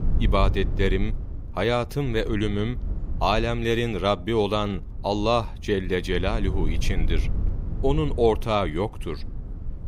ibadetlerim, hayatım ve ölümüm Âlemlerin Rabbi olan Allah Celle Celaluhu içindir. Onun ortağı yoktur.